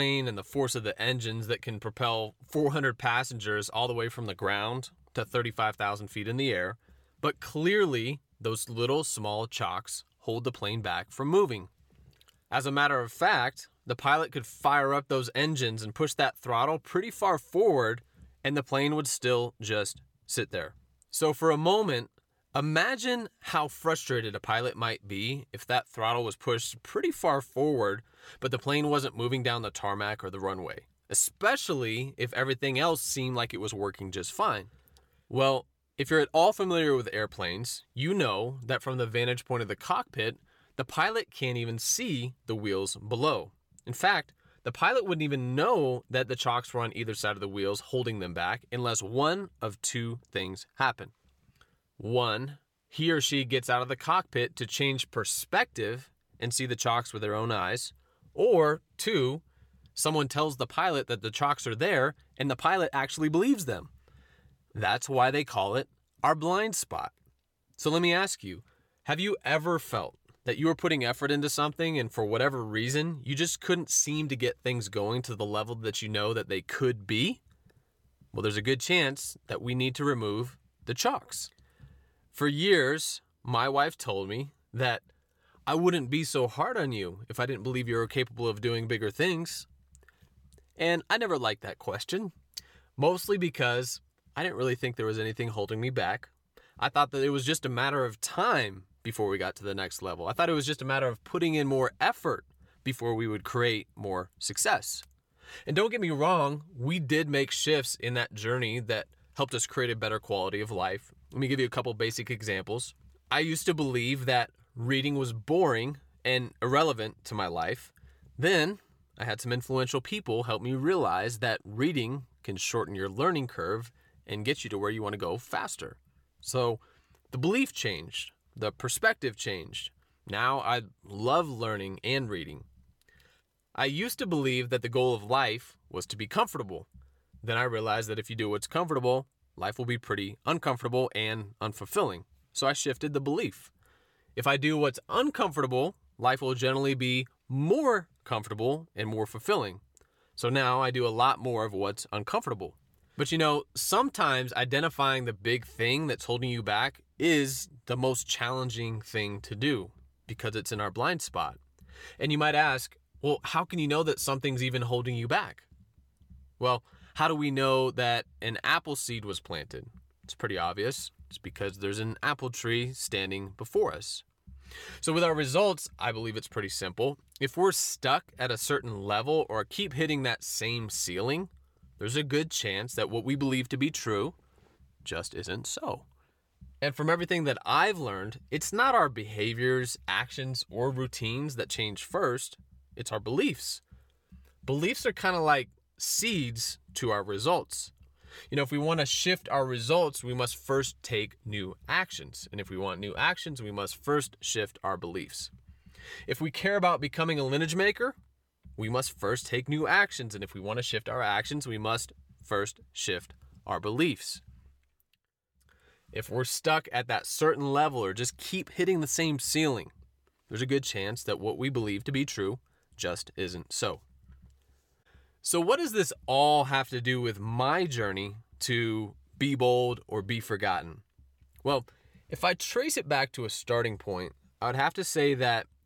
and the force of the engines that can propel 400 passengers all the way from the ground to 35,000 feet in the air. But clearly, those little small chocks hold the plane back from moving. As a matter of fact, the pilot could fire up those engines and push that throttle pretty far forward, and the plane would still just sit there. So, for a moment, imagine how frustrated a pilot might be if that throttle was pushed pretty far forward, but the plane wasn't moving down the tarmac or the runway, especially if everything else seemed like it was working just fine. Well, if you're at all familiar with airplanes, you know that from the vantage point of the cockpit, the pilot can't even see the wheels below. In fact, the pilot wouldn't even know that the chocks were on either side of the wheels holding them back unless one of two things happen. One, he or she gets out of the cockpit to change perspective and see the chocks with their own eyes, or two, someone tells the pilot that the chocks are there and the pilot actually believes them. That's why they call it our blind spot. So let me ask you, have you ever felt that you were putting effort into something and for whatever reason you just couldn't seem to get things going to the level that you know that they could be. Well, there's a good chance that we need to remove the chalks. For years, my wife told me that I wouldn't be so hard on you if I didn't believe you were capable of doing bigger things. And I never liked that question. Mostly because I didn't really think there was anything holding me back. I thought that it was just a matter of time. Before we got to the next level, I thought it was just a matter of putting in more effort before we would create more success. And don't get me wrong, we did make shifts in that journey that helped us create a better quality of life. Let me give you a couple basic examples. I used to believe that reading was boring and irrelevant to my life. Then I had some influential people help me realize that reading can shorten your learning curve and get you to where you wanna go faster. So the belief changed. The perspective changed. Now I love learning and reading. I used to believe that the goal of life was to be comfortable. Then I realized that if you do what's comfortable, life will be pretty uncomfortable and unfulfilling. So I shifted the belief. If I do what's uncomfortable, life will generally be more comfortable and more fulfilling. So now I do a lot more of what's uncomfortable. But you know, sometimes identifying the big thing that's holding you back is the most challenging thing to do because it's in our blind spot. And you might ask, well, how can you know that something's even holding you back? Well, how do we know that an apple seed was planted? It's pretty obvious. It's because there's an apple tree standing before us. So, with our results, I believe it's pretty simple. If we're stuck at a certain level or keep hitting that same ceiling, there's a good chance that what we believe to be true just isn't so. And from everything that I've learned, it's not our behaviors, actions, or routines that change first, it's our beliefs. Beliefs are kind of like seeds to our results. You know, if we want to shift our results, we must first take new actions. And if we want new actions, we must first shift our beliefs. If we care about becoming a lineage maker, we must first take new actions. And if we want to shift our actions, we must first shift our beliefs. If we're stuck at that certain level or just keep hitting the same ceiling, there's a good chance that what we believe to be true just isn't so. So, what does this all have to do with my journey to be bold or be forgotten? Well, if I trace it back to a starting point, I would have to say that